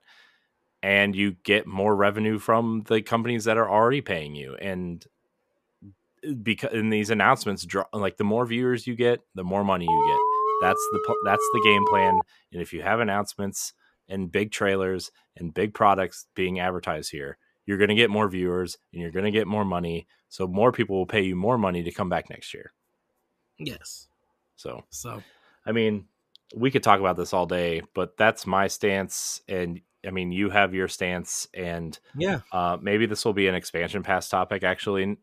and you get more revenue from the companies that are already paying you and because in these announcements like the more viewers you get the more money you get that's the that's the game plan and if you have announcements and big trailers and big products being advertised here you're going to get more viewers and you're going to get more money so more people will pay you more money to come back next year Yes, so so I mean we could talk about this all day, but that's my stance, and I mean, you have your stance, and yeah, uh, maybe this will be an expansion pass topic actually